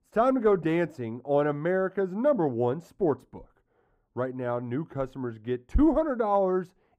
time to go dancing on america's number one sports book right now new customers get